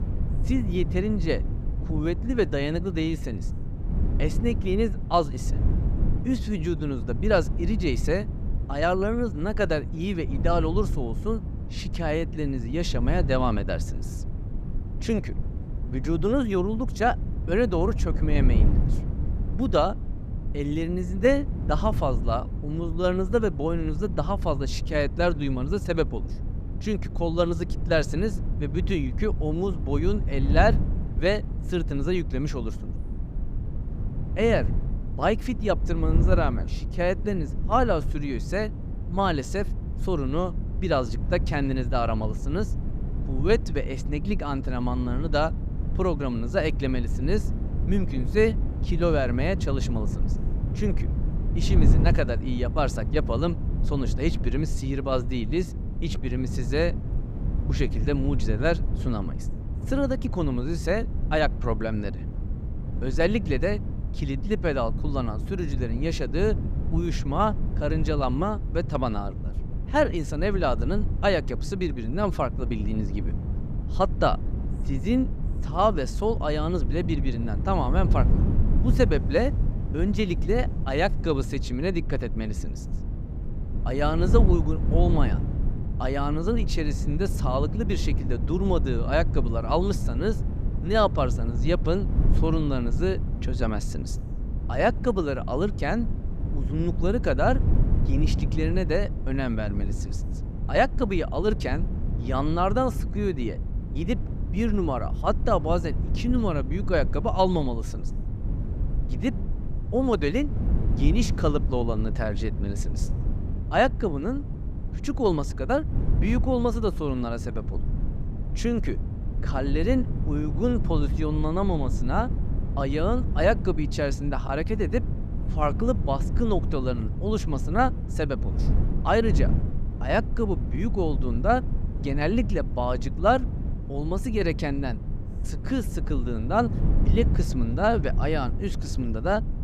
siz yeterince kuvvetli ve dayanıklı değilseniz, esnekliğiniz az ise, üst vücudunuzda biraz irice ise ayarlarınız ne kadar iyi ve ideal olursa olsun şikayetlerinizi yaşamaya devam edersiniz. Çünkü vücudunuz yoruldukça öne doğru çökmeye meyillidir. Bu da ellerinizde daha fazla, omuzlarınızda ve boynunuzda daha fazla şikayetler duymanıza sebep olur. Çünkü kollarınızı kitlersiniz ve bütün yükü omuz, boyun, eller ve sırtınıza yüklemiş olursunuz. Eğer bike fit yaptırmanıza rağmen şikayetleriniz hala sürüyor ise maalesef sorunu birazcık da kendinizde aramalısınız. Kuvvet ve esneklik antrenmanlarını da programınıza eklemelisiniz. Mümkünse kilo vermeye çalışmalısınız. Çünkü işimizi ne kadar iyi yaparsak yapalım sonuçta hiçbirimiz sihirbaz değiliz. Hiçbirimiz size bu şekilde mucizeler sunamayız. Sıradaki konumuz ise ayak problemleri. Özellikle de kilitli pedal kullanan sürücülerin yaşadığı uyuşma, karıncalanma ve taban ağrılar. Her insan evladının ayak yapısı birbirinden farklı bildiğiniz gibi. Hatta sizin sağ ve sol ayağınız bile birbirinden tamamen farklı. Bu sebeple öncelikle ayakkabı seçimine dikkat etmelisiniz. Ayağınıza uygun olmayan, Ayağınızın içerisinde sağlıklı bir şekilde durmadığı ayakkabılar almışsanız ne yaparsanız yapın sorunlarınızı çözemezsiniz. Ayakkabıları alırken uzunlukları kadar genişliklerine de önem vermelisiniz. Ayakkabıyı alırken yanlardan sıkıyor diye gidip bir numara hatta bazen iki numara büyük ayakkabı almamalısınız. Gidip o modelin geniş kalıplı olanını tercih etmelisiniz. Ayakkabının küçük olması kadar büyük olması da sorunlara sebep olur. Çünkü kallerin uygun pozisyonlanamamasına ayağın ayakkabı içerisinde hareket edip farklı baskı noktalarının oluşmasına sebep olur. Ayrıca ayakkabı büyük olduğunda genellikle bağcıklar olması gerekenden sıkı sıkıldığından bilek kısmında ve ayağın üst kısmında da